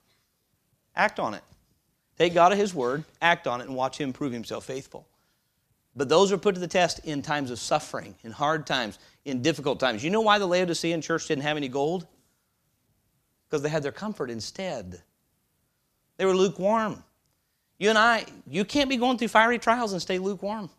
Act on it. Take God at His Word, act on it, and watch Him prove Himself faithful. But those were put to the test in times of suffering, in hard times, in difficult times. You know why the Laodicean church didn't have any gold? Because they had their comfort instead. They were lukewarm. You and I, you can't be going through fiery trials and stay lukewarm.